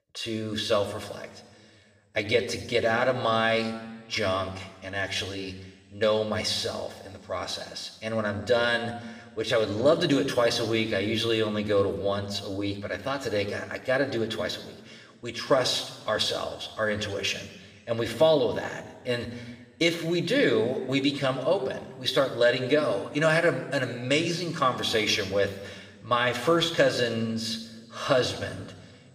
to self reflect i get to get out of my junk and actually Know myself in the process. And when I'm done, which I would love to do it twice a week, I usually only go to once a week, but I thought today, God, I got to do it twice a week. We trust ourselves, our intuition, and we follow that. And if we do, we become open. We start letting go. You know, I had a, an amazing conversation with my first cousin's husband